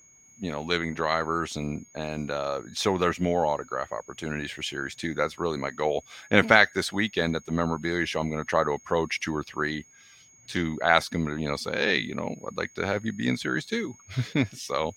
you know living drivers and and uh, so there's more autograph opportunities for Series Two. That's really my goal. And okay. in fact, this weekend at the memorabilia show, I'm going to try to approach two or three to ask him to, you know, say, hey, you know, I'd like to have you be in series two. so